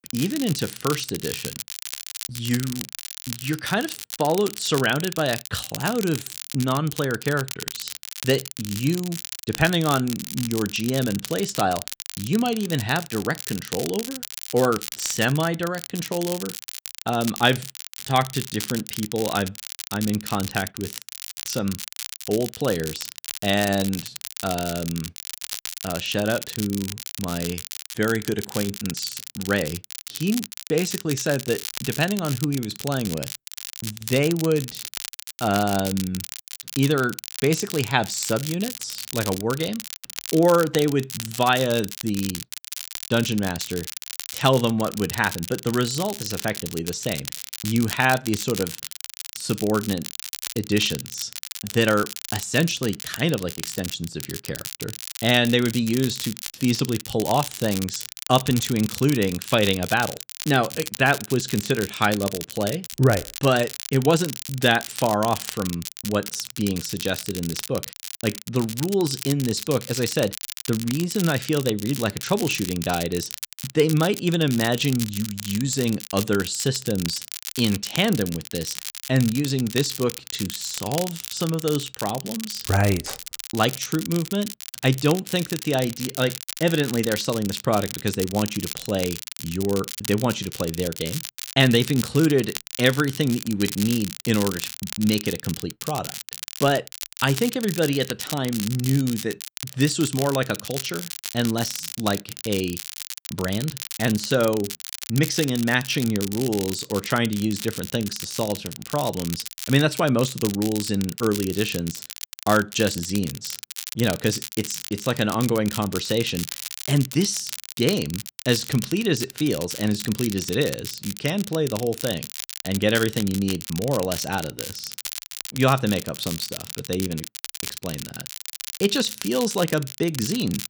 even into first edition, you you're kind of followed surrounded by a cloud of non-player characters that you, depending on your GM and playstyle, you might even have direct control over. Or semi direct control over. Um, I've talked to different people. I've, I'm in contact with some old players. And um, uh, shout out to my very good acquaintance, Ray. He basically said that depending on who he was playing with, they would um, either basically have subunits, like a war game, or they would via the dungeon master. Tell them what would happen. But the result is effectively the same. You have these sort of subordinate additions that are essentially kind of like extensions of your character, and they would be used to feasibly pull off things up into including fighting a battle. Now, that was considered high level play. Right. But it wasn't that far off from what's being suggested in this book. Like the rules in this book, as I said, the reason I feel they read like a troubleshooting guide is they might even imagine you using other systems in tandem with this and using this book to solve some of those problems right like troop movement i don't think that the idea like evidently they're selling this product because they want you to play your they want you to play their game and they've included everything that you would need in order to make it a complete product but i think everybody at the time knew that this was more like a culture and less like a brand and so mixing and matching your rules or trying to use different things to solve different problems i mean that's why most of the rules in early editions are just zines you know because it's it's like an ongoing conversation and this game as complete as it feels and as complete as it is you can play the whole thing and get everything you need more or less out of this you'll have to make up some stuff but they even explain that it just feels like a big zine